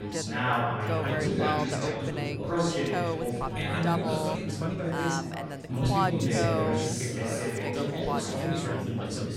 didn't go very well the opening toe was popped to a double um, and then the quad toe big mistake on the quad toe